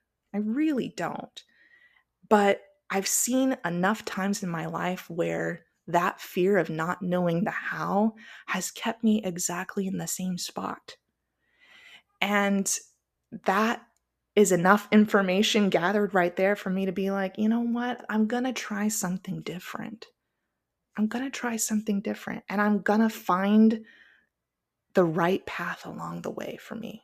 i really don't but i've seen enough times in my life where that fear of not knowing the how has kept me exactly in the same spot. And that is enough information gathered right there for me to be like, you know what? I'm going to try something different. I'm going to try something different. And I'm going to find the right path along the way for me.